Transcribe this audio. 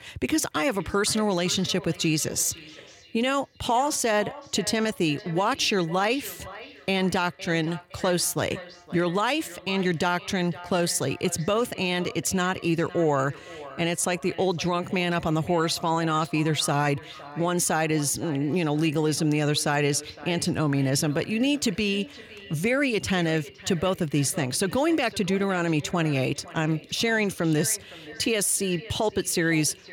because I have a personal relationship with Jesus. You know, Paul said to Timothy, watch your life and doctrine closely. Your life and your doctrine closely. It's both and, it's not either or. And it's like the old drunk man up on the horse falling off either side. One side is, you know, legalism, the other side is antinomianism. But you need to be. Very attentive to both of these things. So, going back to Deuteronomy 28, I'm sharing from this TSC pulpit series